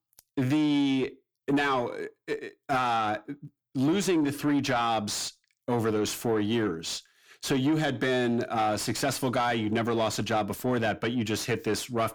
the now uh losing the three jobs over those four years. So, you had been a successful guy. You'd never lost a job before that, but you just hit this rough